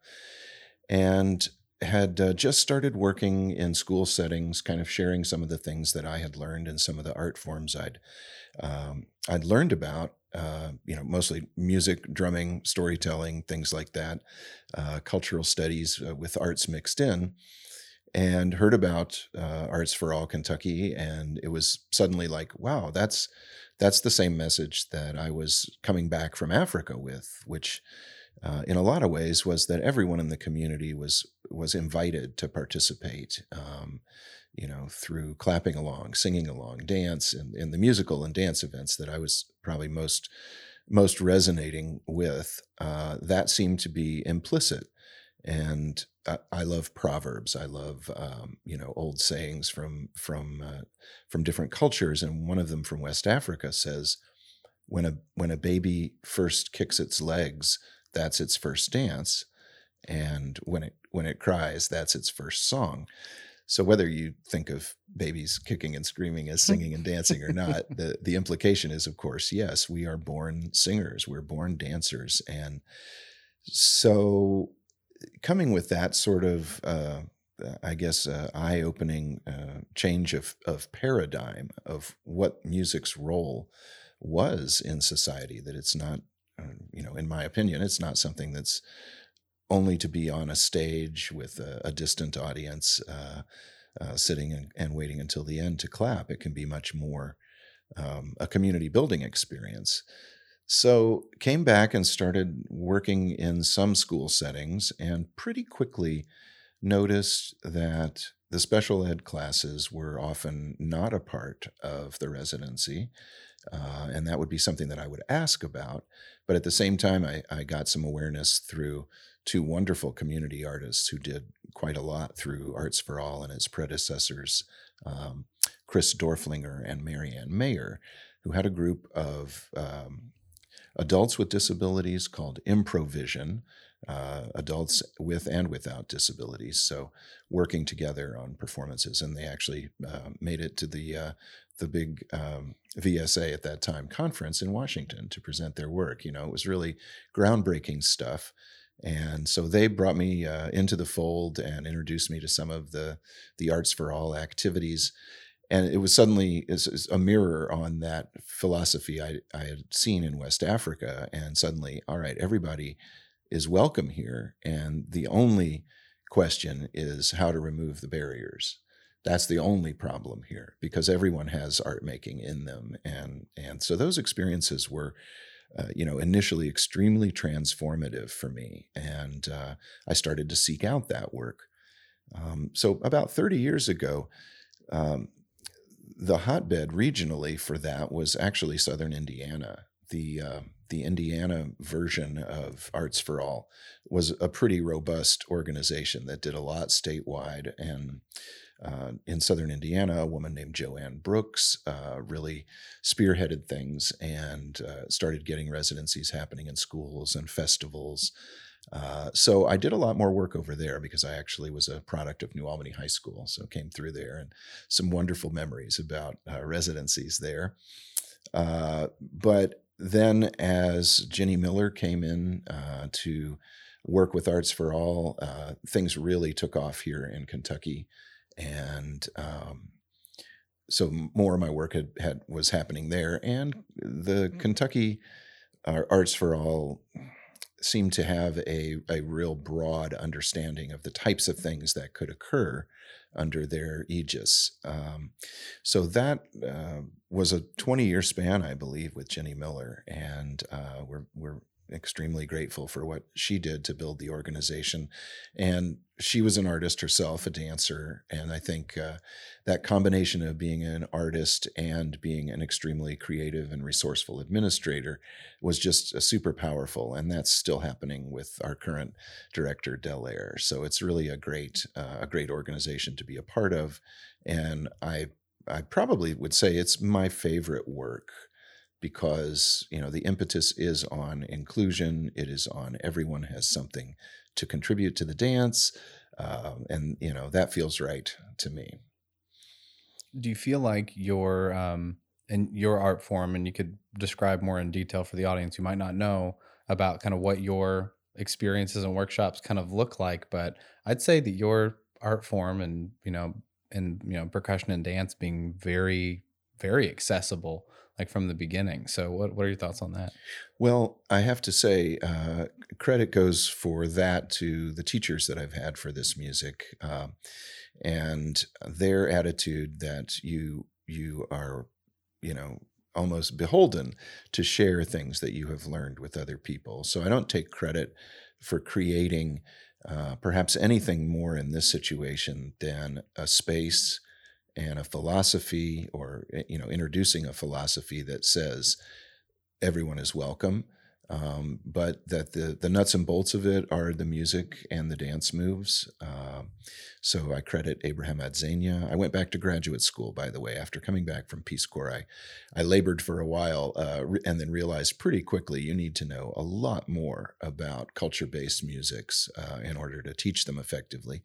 and had uh, just started working in school settings, kind of sharing some of the things that I had learned and some of the art forms I'd um, I'd learned about. Uh, you know mostly music drumming storytelling things like that uh, cultural studies uh, with arts mixed in and heard about uh, arts for all kentucky and it was suddenly like wow that's that's the same message that i was coming back from africa with which uh, in a lot of ways was that everyone in the community was was invited to participate um, you know, through clapping along, singing along, dance, and in the musical and dance events that I was probably most most resonating with. Uh, that seemed to be implicit. And I, I love proverbs. I love um, you know old sayings from from uh, from different cultures, and one of them from West Africa says when a when a baby first kicks its legs, that's its first dance. And when it when it cries, that's its first song. So whether you think of babies kicking and screaming as singing and dancing or not, the, the implication is, of course, yes, we are born singers. We're born dancers. And so coming with that sort of uh, I guess uh, eye-opening uh, change of, of paradigm of what music's role was in society, that it's not, you know, in my opinion, it's not something that's, only to be on a stage with a, a distant audience uh, uh, sitting and, and waiting until the end to clap. It can be much more um, a community building experience. So, came back and started working in some school settings and pretty quickly noticed that the special ed classes were often not a part of the residency. Uh, and that would be something that I would ask about. But at the same time, I, I got some awareness through. Two wonderful community artists who did quite a lot through Arts for All and its predecessors, um, Chris Dorflinger and Marianne Mayer, who had a group of um, adults with disabilities called Improvision, uh, adults with and without disabilities, so working together on performances, and they actually uh, made it to the uh, the big um, VSA at that time conference in Washington to present their work. You know, it was really groundbreaking stuff. And so they brought me uh, into the fold and introduced me to some of the the arts for all activities, and it was suddenly it's, it's a mirror on that philosophy I, I had seen in West Africa. And suddenly, all right, everybody is welcome here, and the only question is how to remove the barriers. That's the only problem here because everyone has art making in them, and and so those experiences were. Uh, you know, initially, extremely transformative for me, and uh, I started to seek out that work. Um, so, about thirty years ago, um, the hotbed regionally for that was actually Southern Indiana. The uh, the Indiana version of Arts for All was a pretty robust organization that did a lot statewide and. Uh, in Southern Indiana, a woman named Joanne Brooks uh, really spearheaded things and uh, started getting residencies happening in schools and festivals. Uh, so I did a lot more work over there because I actually was a product of New Albany High School, so came through there and some wonderful memories about uh, residencies there. Uh, but then, as Jenny Miller came in uh, to work with Arts for All, uh, things really took off here in Kentucky. And um, so more of my work had, had was happening there, and the mm-hmm. Kentucky uh, Arts for All seemed to have a a real broad understanding of the types of things that could occur under their aegis. Um, so that uh, was a twenty year span, I believe, with Jenny Miller, and uh, we're we're extremely grateful for what she did to build the organization. And she was an artist herself, a dancer. and I think uh, that combination of being an artist and being an extremely creative and resourceful administrator was just a super powerful. and that's still happening with our current director Del Air. So it's really a great uh, a great organization to be a part of. And I, I probably would say it's my favorite work. Because you know the impetus is on inclusion; it is on everyone has something to contribute to the dance, uh, and you know that feels right to me. Do you feel like your and um, your art form? And you could describe more in detail for the audience who might not know about kind of what your experiences and workshops kind of look like. But I'd say that your art form and you know and you know percussion and dance being very very accessible. Like from the beginning. So, what what are your thoughts on that? Well, I have to say, uh, credit goes for that to the teachers that I've had for this music, uh, and their attitude that you you are you know almost beholden to share things that you have learned with other people. So, I don't take credit for creating uh, perhaps anything more in this situation than a space and a philosophy or you know introducing a philosophy that says everyone is welcome um, but that the the nuts and bolts of it are the music and the dance moves. Uh, so I credit Abraham Adzania. I went back to graduate school, by the way, after coming back from Peace Corps. I, I labored for a while uh, re- and then realized pretty quickly you need to know a lot more about culture based musics uh, in order to teach them effectively.